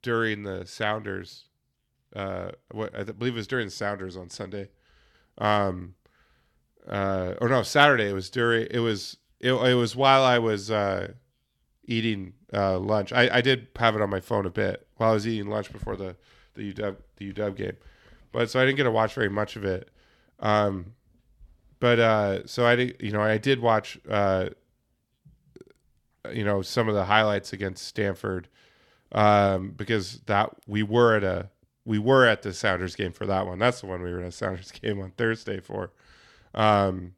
during the Sounders, uh, what I, th- I believe it was during the Sounders on Sunday, um, uh, or no, Saturday it was during, it was, it, it was while I was, uh, eating, uh, lunch. I, I did have it on my phone a bit while I was eating lunch before the, the UW, the UW game, but so I didn't get to watch very much of it. Um, but uh, so I, did, you know, I did watch, uh, you know, some of the highlights against Stanford um, because that we were at a we were at the Sounders game for that one. That's the one we were at a Sounders game on Thursday for. Um,